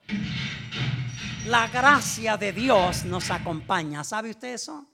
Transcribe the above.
la gracia de Dios nos acompaña. ¿Sabe usted eso?